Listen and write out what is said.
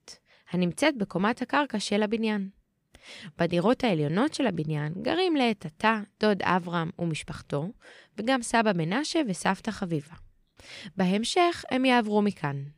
הנמצאת בקומת הקרקע של הבניין. בדירות העליונות של הבניין גרים לאת עתה, דוד אברהם ומשפחתו, וגם סבא מנשה וסבתא חביבה. בהמשך הם יעברו מכאן.